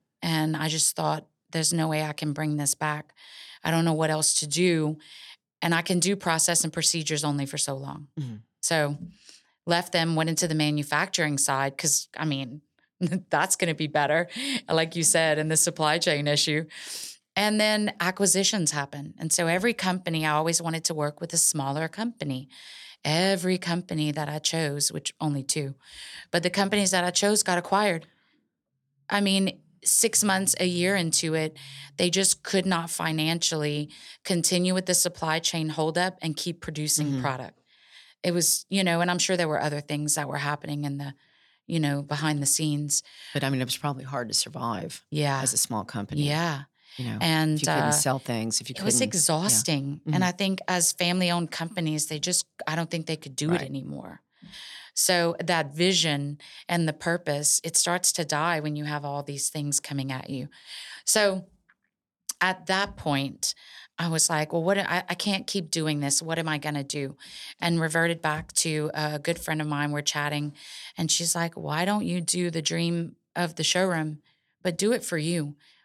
And I just thought, there's no way I can bring this back. I don't know what else to do. And I can do process and procedures only for so long. Mm-hmm. So, left them, went into the manufacturing side, because I mean, that's gonna be better, like you said, in the supply chain issue. And then acquisitions happen. And so, every company, I always wanted to work with a smaller company. Every company that I chose, which only two, but the companies that I chose got acquired. I mean, six months, a year into it, they just could not financially continue with the supply chain holdup and keep producing mm-hmm. product. It was, you know, and I'm sure there were other things that were happening in the, you know, behind the scenes. But I mean it was probably hard to survive. Yeah. As a small company. Yeah. You know, and if you couldn't uh, sell things if you could it couldn't, was exhausting. Yeah. Mm-hmm. And I think as family owned companies, they just I don't think they could do right. it anymore. So that vision and the purpose, it starts to die when you have all these things coming at you. So at that point, I was like, well, what I, I can't keep doing this. What am I gonna do? And reverted back to a good friend of mine. We're chatting, and she's like, why don't you do the dream of the showroom, but do it for you?